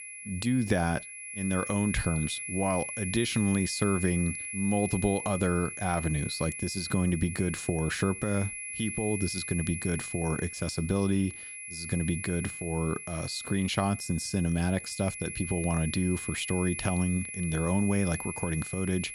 do that. In their own terms, while additionally serving multiple other avenues. Like this is going to be good for Sherpa people. This is going to be good for accessibility. This is going to be good for uh, screenshots and cinematic stuff that people want to do for storytelling in their own way, like recording footage.